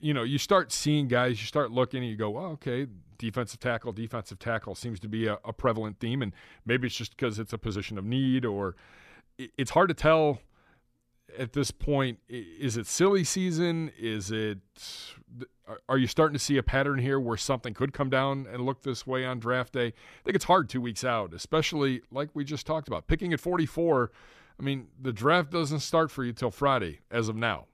you know, you start seeing guys, you start looking, and you go, well, oh, "Okay, defensive tackle." Defensive tackle seems to be a, a prevalent theme, and maybe it's just because it's a position of need, or it, it's hard to tell. At this point, is it silly season? Is it, are you starting to see a pattern here where something could come down and look this way on draft day? I think it's hard two weeks out, especially like we just talked about. Picking at 44, I mean, the draft doesn't start for you till Friday as of now.